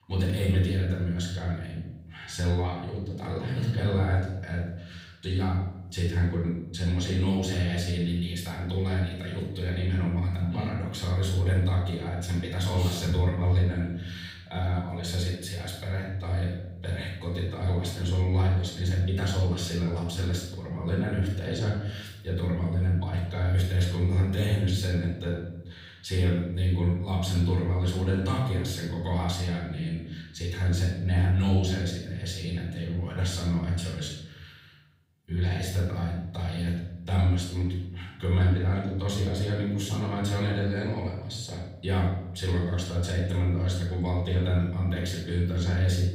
Mutta ei me tiedetä myöskään sen laajuutta tällä hetkellä. Et, et, ja sittenhän kun semmoisia nousee esiin, niin niistähän tulee niitä juttuja nimenomaan tämän mm. paradoksaalisuuden takia, että sen pitäisi olla se turvallinen, ää, olisi se sitten sijaisperhe tai perhekoti tai laitos, niin sen pitäisi olla sille lapselle se turvallinen yhteisö ja turvallinen paikka. Ja yhteiskunta on tehnyt sen, että niin lapsen turvallisuuden takia sen koko asian, niin se, nehän nousee sitten esiin, että ei voida sanoa, että se olisi yleistä tai, tai että Tämmöistä, mutta kyllä meidän pitää niin kuin tosiasia niin kuin sanoa, että se on edelleen olemassa. Ja silloin 2017, kun valtio tämän anteeksi pyyntönsä